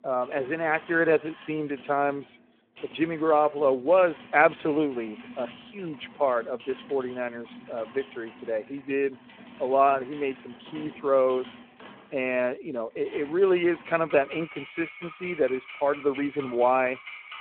um, as inaccurate as it seemed at times, uh, Jimmy Garoppolo was absolutely a huge part of this 49ers uh, victory today. He did a lot, he made some key throws. And, you know, it, it really is kind of that inconsistency that is part of the reason why.